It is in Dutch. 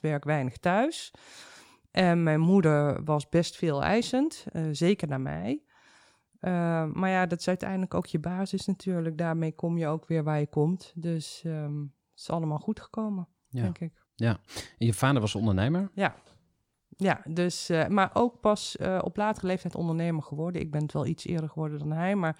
werk, weinig thuis. En mijn moeder was best veel uh, zeker naar mij. Uh, maar ja, dat is uiteindelijk ook je basis natuurlijk. Daarmee kom je ook weer waar je komt. Dus um, het is allemaal goed gekomen, ja. denk ik. Ja, en je vader was ondernemer? Ja. Ja, dus, uh, maar ook pas uh, op latere leeftijd ondernemer geworden. Ik ben het wel iets eerder geworden dan hij. Maar